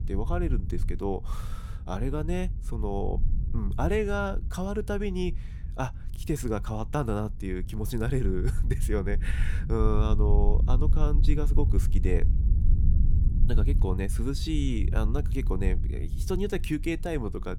て分かれるんですけど、あれがね、その、うん、あれが変わるたびに、あ、キテスが変わったんだなっていう気持ちになれるん ですよね。うん、あの、あの感じがすごく好きで。なんか結構ね、涼しい、あの、なんか結構ね、人によっては休憩タイムとか